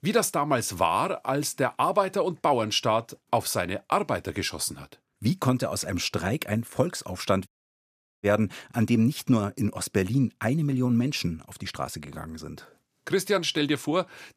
wie das damals war, als der Arbeiter- und Bauernstaat auf seine Arbeiter geschossen hat. Wie konnte aus einem Streik ein Volksaufstand werden, an dem nicht nur in Ostberlin eine Million Menschen auf die Straße gegangen sind? Christian, stell dir vor,